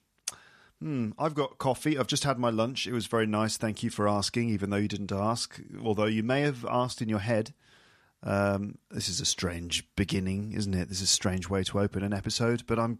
Hmm, I've got coffee. I've just had my lunch. It was very nice. Thank you for asking, even though you didn't ask. Although you may have asked in your head. Um, this is a strange beginning, isn't it? This is a strange way to open an episode. But I'm